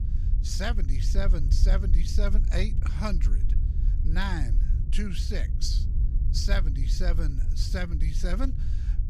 800 926 7777.